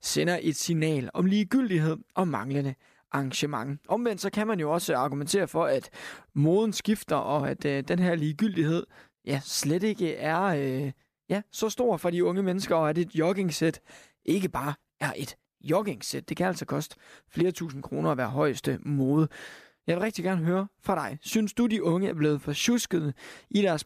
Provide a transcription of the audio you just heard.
sender et signal om ligegyldighed og manglende arrangement. Omvendt så kan man jo også argumentere for, at moden skifter, og at øh, den her ligegyldighed ja, slet ikke er øh, ja, så stor for de unge mennesker, og at et joggingsæt ikke bare er et joggingsæt. Det kan altså koste flere tusind kroner at være højeste mode. Jeg vil rigtig gerne høre fra dig: Synes du, de unge er blevet forskusket i deres